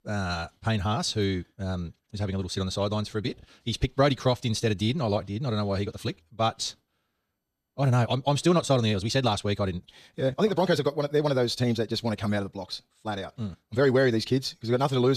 Payne Haas, who um, – Having a little sit on the sidelines for a bit, he's picked Brody Croft instead of Dearden. I like Dearden, I don't know why he got the flick, but I don't know. I'm, I'm still not sold on the eels. We said last week I didn't, yeah. I think the Broncos have got one, of, they're one of those teams that just want to come out of the blocks flat out. Mm. I'm very wary of these kids because they've got nothing to lose,